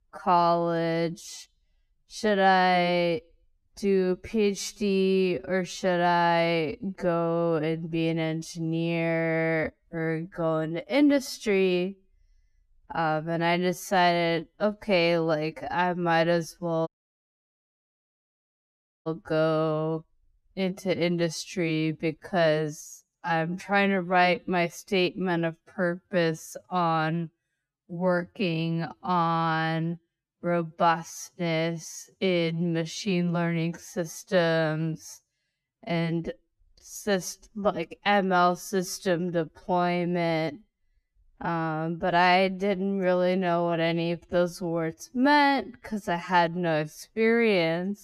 college. Should I do a PhD or should I go and be an engineer or go into industry? Um, and I decided, okay, like I might as well go. Into industry because I'm trying to write my statement of purpose on working on robustness in machine learning systems and syst- like ML system deployment, um, but I didn't really know what any of those words meant because I had no